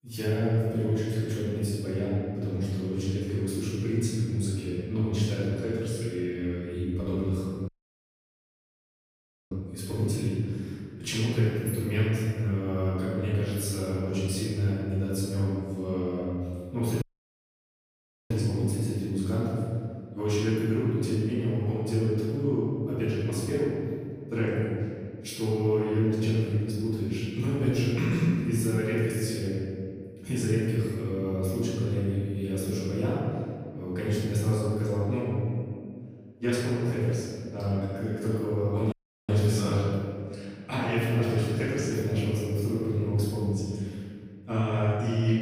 Я в первую очередь хочу отметить Баян, потому что очень редко его слышу, в принципе, в музыке, ну, не считая там хэттерс и им подобных исполнителей. Почему-то этот инструмент, э, как мне кажется, очень сильно недооценен в, ну, среди исполнителей, среди музыкантов. Его очень редко берут, но тем не менее он делает такую, опять же, атмосферу треку, что ее ни с чем другим не спутаешь. Но опять же из-за редкости, из-за редких э, случаев, когда я, я слышу Баян, э, конечно, меня сразу показал. Ну, я вспомнил Хэттерс, как, как только он, он начал. А я Афинаш, точно. Хэттерс и финаш. Вот вторую группу не мог вспомнить. И